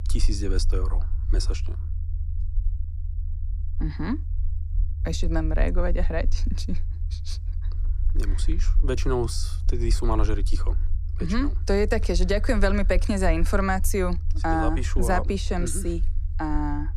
1900 eur mesačne. A uh-huh. ešte mám reagovať a hrať? Nemusíš, väčšinou z... Vtedy sú manažery ticho. Uh-huh. To je také, že ďakujem veľmi pekne za informáciu, a si a... zapíšem uh-huh. si a